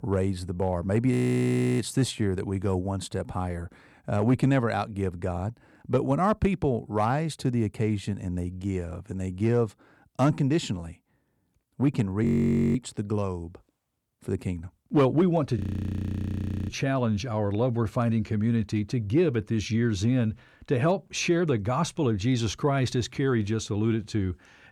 raise the bar. Maybe it's this year that we go one step higher. Uh, we can never outgive God. But when our people rise to the occasion and they give, and they give unconditionally, we can reach the globe for the kingdom. Well, we want to challenge our Love We're Finding community to give at this year's end to help share the gospel of Jesus Christ, as Carrie just alluded to.